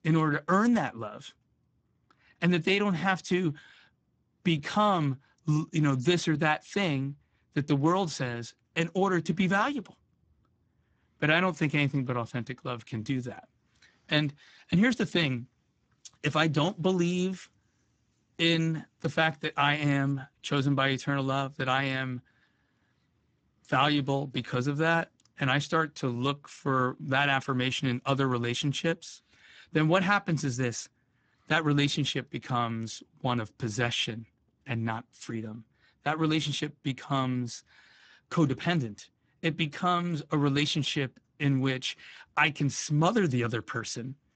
in order to earn that love and that they don't have to become you know this or that thing that the world says in order to be valuable but i don't think anything but authentic love can do that and and here's the thing if i don't believe in the fact that i am chosen by eternal love that i am valuable because of that and I start to look for that affirmation in other relationships. Then what happens is this. That relationship becomes one of possession and not freedom. That relationship becomes codependent. It becomes a relationship in which I can smother the other person